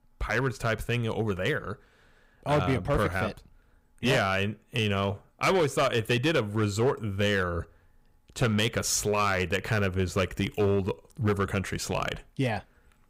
pirates type thing over there. Oh, uh, it'd be a perfect perhaps. fit. Yeah. And, yeah. you know, I've always thought if they did a resort there to make a slide that kind of is like the old river country slide. Yeah.